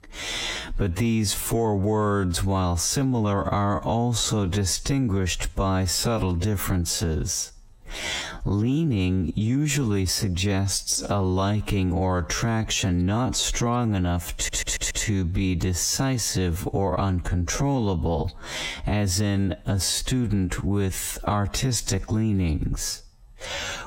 But these four words while similar are also distinguished by subtle differences leaning usually suggests a liking or attraction not strong enough to be decisive or uncontrollable as in a student with artistic leanings